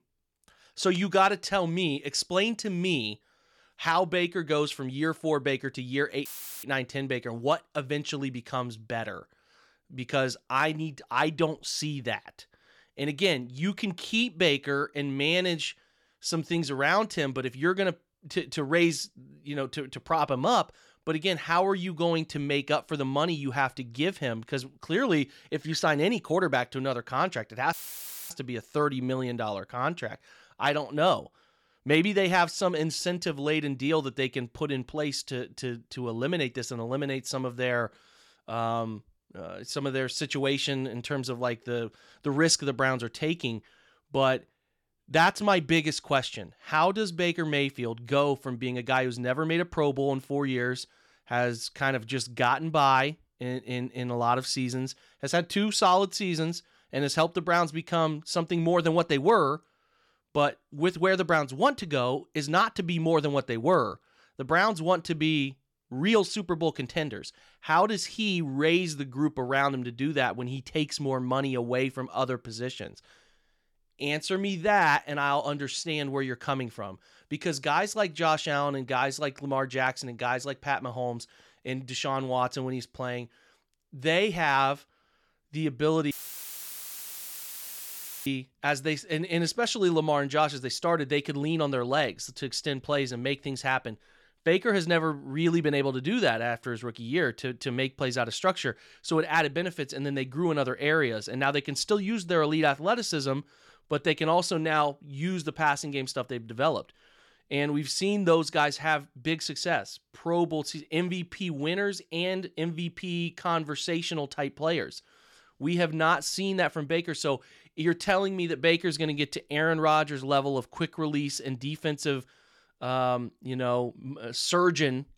so you got to tell me explain to me how Baker goes from year four Baker to year eight nine ten Baker, what eventually becomes better because I need I don't see that. and again, you can keep Baker and manage some things around him, but if you're gonna to to raise you know to to prop him up, but again, how are you going to make up for the money you have to give him because clearly if you sign any quarterback to another contract, it has to be a thirty million dollar contract. I don't know. Maybe they have some incentive-laden deal that they can put in place to to to eliminate this and eliminate some of their um, uh, some of their situation in terms of like the the risk the Browns are taking. But that's my biggest question: How does Baker Mayfield go from being a guy who's never made a Pro Bowl in four years, has kind of just gotten by in, in, in a lot of seasons, has had two solid seasons, and has helped the Browns become something more than what they were? But with where the Browns want to go is not to be more than what they were. The Browns want to be real Super Bowl contenders. How does he raise the group around him to do that when he takes more money away from other positions? Answer me that and I'll understand where you're coming from. Because guys like Josh Allen and guys like Lamar Jackson and guys like Pat Mahomes and Deshaun Watson, when he's playing, they have the ability as they and, and especially lamar and josh as they started they could lean on their legs to extend plays and make things happen baker has never really been able to do that after his rookie year to, to make plays out of structure so it added benefits and then they grew in other areas and now they can still use their elite athleticism but they can also now use the passing game stuff they've developed and we've seen those guys have big success pro bowl mvp winners and mvp conversational type players we have not seen that from Baker, so you're telling me that Baker's going to get to Aaron Rodgers' level of quick release and defensive, um, you know, surgeon